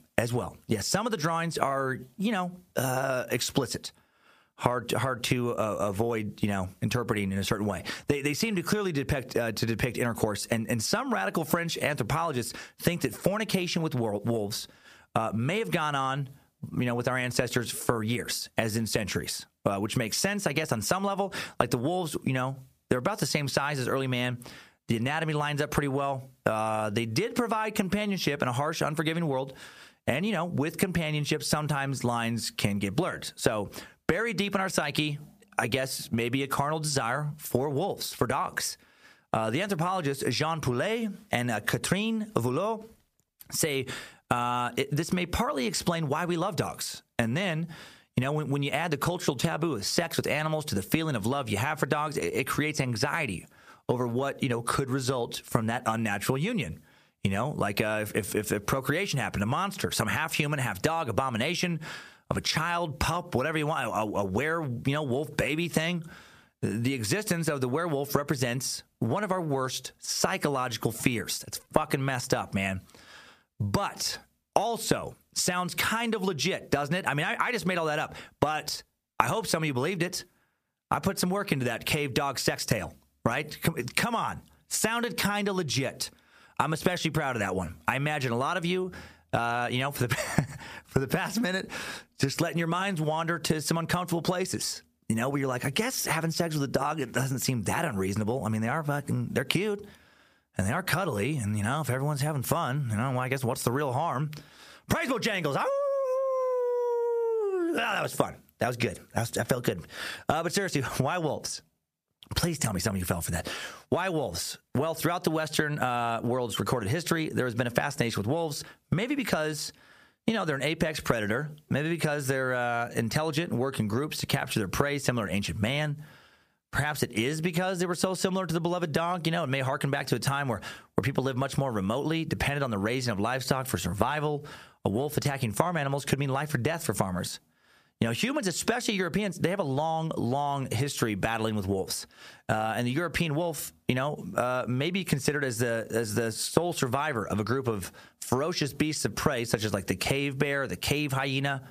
as well. Yes, yeah, some of the drawings are, you know, uh, explicit. Hard, hard to uh, avoid, you know, interpreting in a certain way. They, they seem to clearly depict uh, to depict intercourse, and and some radical French anthropologists think that fornication with wolves uh, may have gone on, you know, with our ancestors for years, as in centuries, uh, which makes sense, I guess, on some level. Like the wolves, you know, they're about the same size as early man. The anatomy lines up pretty well. Uh, they did provide companionship in a harsh, unforgiving world, and you know, with companionship, sometimes lines can get blurred. So. Buried deep in our psyche, I guess, maybe a carnal desire for wolves, for dogs. Uh, the anthropologist Jean Poulet and uh, Catherine Voulot say uh, it, this may partly explain why we love dogs. And then, you know, when, when you add the cultural taboo of sex with animals to the feeling of love you have for dogs, it, it creates anxiety over what, you know, could result from that unnatural union. You know, like uh, if, if, if a procreation happened, a monster, some half human, half dog abomination, of a child pup, whatever you want, a, a werewolf you know, wolf baby thing—the existence of the werewolf represents one of our worst psychological fears. That's fucking messed up, man. But also sounds kind of legit, doesn't it? I mean, I, I just made all that up, but I hope some of you believed it. I put some work into that cave dog sex tale, right? Come, come on, sounded kind of legit. I'm especially proud of that one. I imagine a lot of you, uh, you know, for the for the past minute. Just letting your minds wander to some uncomfortable places, you know, where you're like, I guess having sex with a dog it doesn't seem that unreasonable. I mean, they are fucking, they're cute, and they are cuddly, and you know, if everyone's having fun, you know, well, I guess what's the real harm? Praise jangles. Oh! oh that was fun. That was good. I that that felt good. Uh, but seriously, why wolves? Please tell me some of you fell for that. Why wolves? Well, throughout the Western uh, world's recorded history, there has been a fascination with wolves. Maybe because you know they're an apex predator maybe because they're uh, intelligent and work in groups to capture their prey similar to ancient man perhaps it is because they were so similar to the beloved dog you know it may harken back to a time where, where people live much more remotely dependent on the raising of livestock for survival a wolf attacking farm animals could mean life or death for farmers you know humans especially europeans they have a long long history battling with wolves uh, and the european wolf you know uh, may be considered as the as the sole survivor of a group of Ferocious beasts of prey, such as like the cave bear, the cave hyena,